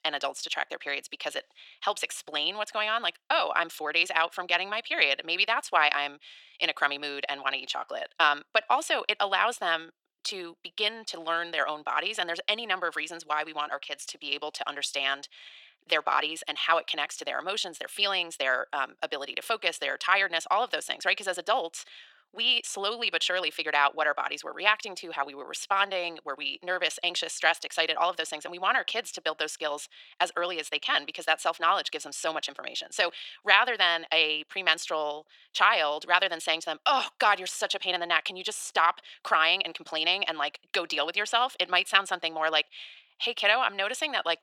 and adults to track their periods because it helps explain what's going on. Like, oh, I'm four days out from getting my period. Maybe that's why I'm in a crummy mood and want to eat chocolate. Um, but also, it allows them. To begin to learn their own bodies. And there's any number of reasons why we want our kids to be able to understand their bodies and how it connects to their emotions, their feelings, their um, ability to focus, their tiredness, all of those things, right? Because as adults, we slowly but surely figured out what our bodies were reacting to, how we were responding, were we nervous, anxious, stressed, excited, all of those things. And we want our kids to build those skills as early as they can because that self knowledge gives them so much information. So rather than a premenstrual child rather than saying to them oh god you're such a pain in the neck can you just stop crying and complaining and like go deal with yourself it might sound something more like Hey kiddo, I'm noticing that like